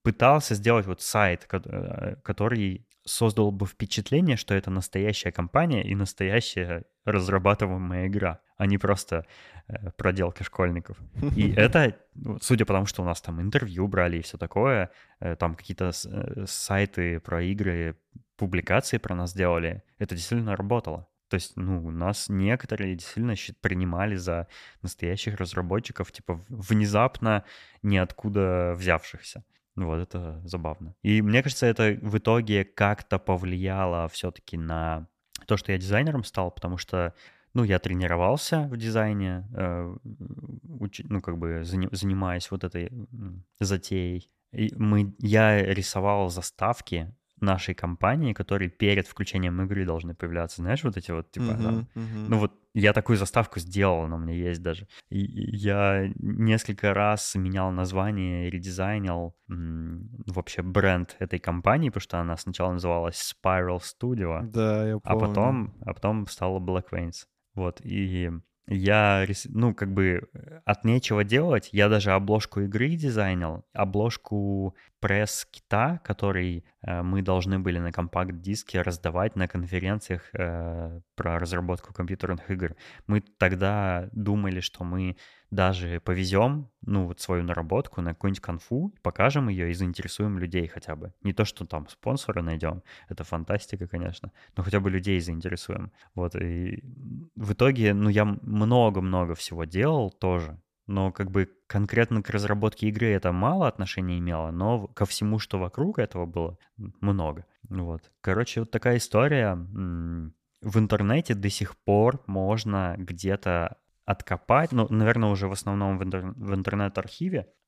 пытался сделать вот сайт, который создал бы впечатление, что это настоящая компания и настоящая разрабатываемая игра, а не просто э, проделка школьников. И это, судя по тому, что у нас там интервью брали и все такое, там какие-то сайты про игры публикации про нас делали, это действительно работало. То есть, ну, у нас некоторые действительно принимали за настоящих разработчиков, типа, внезапно ниоткуда взявшихся. Ну, вот это забавно. И мне кажется, это в итоге как-то повлияло все-таки на то, что я дизайнером стал, потому что, ну, я тренировался в дизайне, ну, как бы занимаясь вот этой затеей. И мы, я рисовал заставки нашей компании, которые перед включением игры должны появляться, знаешь, вот эти вот, типа, mm-hmm, да. mm-hmm. ну вот, я такую заставку сделал, но у меня есть даже, и я несколько раз менял название, редизайнил м- вообще бренд этой компании, потому что она сначала называлась Spiral Studio, да, я помню. а потом, а потом стала Black Wains. вот и я, ну, как бы от нечего делать. Я даже обложку игры дизайнил, обложку пресс-кита, который э, мы должны были на компакт-диске раздавать на конференциях э, про разработку компьютерных игр. Мы тогда думали, что мы даже повезем, ну, вот свою наработку на какую-нибудь конфу, покажем ее и заинтересуем людей хотя бы. Не то, что там спонсора найдем, это фантастика, конечно, но хотя бы людей заинтересуем. Вот, и в итоге, ну, я много-много всего делал тоже, но как бы конкретно к разработке игры это мало отношения имело, но ко всему, что вокруг этого было, много. Вот. Короче, вот такая история. В интернете до сих пор можно где-то откопать, ну, наверное, уже в основном в, интер... в интернет-архиве,